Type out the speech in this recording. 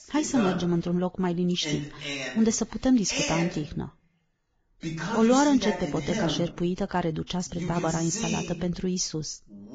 Hai să mergem într-un loc mai liniștit, unde să putem discuta în tihnă. O luară încet pe poteca șerpuită care ducea spre tabăra instalată pentru Isus.